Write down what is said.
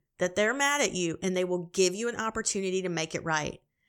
that they're mad at you and they will give you an opportunity to make it right